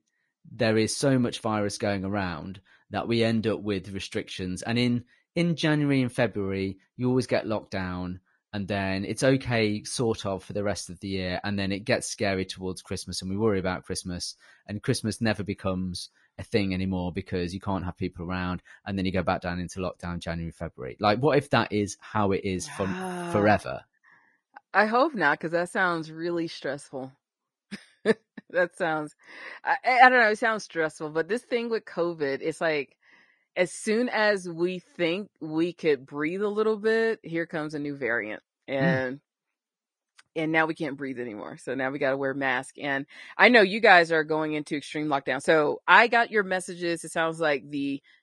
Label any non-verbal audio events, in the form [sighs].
there is so much virus going around that we end up with restrictions? And in, in January and February, you always get locked down. And then it's OK, sort of, for the rest of the year. And then it gets scary towards Christmas and we worry about Christmas. And Christmas never becomes a thing anymore because you can't have people around. And then you go back down into lockdown, January, February. Like, what if that is how it is from [sighs] forever? I hope not, because that sounds really stressful. [laughs] that sounds, I, I don't know, it sounds stressful. But this thing with COVID, it's like as soon as we think we could breathe a little bit, here comes a new variant. And mm. and now we can't breathe anymore. So now we gotta wear a mask. And I know you guys are going into extreme lockdown. So I got your messages. It sounds like the